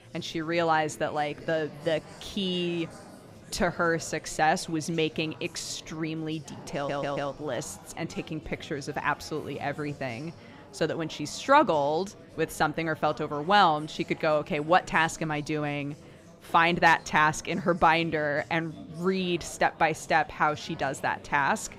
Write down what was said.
And she realized that like the the key to her success was making extremely detailed lists and taking pictures of absolutely everything so that when she struggled with something or felt overwhelmed, she could go, okay, what task am I doing? Find that task in her binder and read step-by-step step how she does that task.